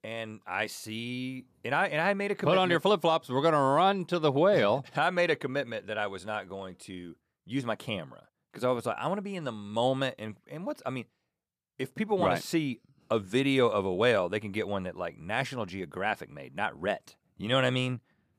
and i see and i and i made a commitment put on your flip-flops we're going to run to the whale i made a commitment that i was not going to use my camera cuz i was like i want to be in the moment and and what's i mean if people want right. to see a video of a whale they can get one that like national geographic made not ret you know what i mean